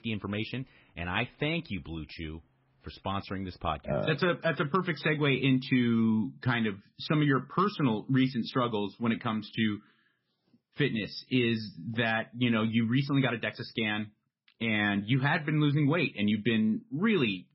information. And I thank you, Blue Chew for sponsoring this podcast. Uh, that's a that's a perfect segue into kind of some of your personal recent struggles when it comes to fitness. Is that you know you recently got a DEXA scan and you had been losing weight and you've been really,